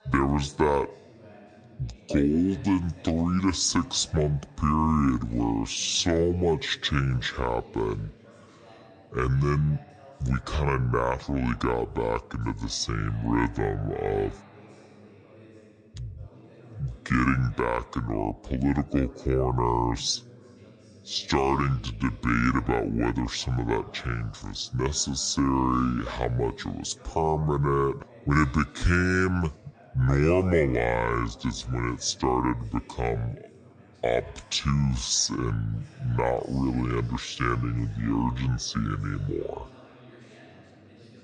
There was that golden three to six month period where so much change happened. And then we kind of naturally got back into the same rhythm of getting back into our political corners starting to debate about whether some of that change was necessary how much it was permanent when it became normalized is when it started to become obtuse and not really understanding of the urgency anymore